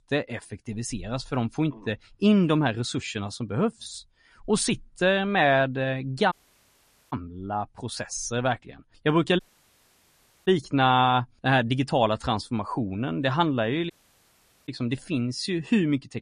effektiviseras för de får inte in de här resurserna som behövs och sitter med gamla processer verkligen. Jag brukar likna den här digitala transformationen. Det handlar ju, liksom, det finns ju hur mycket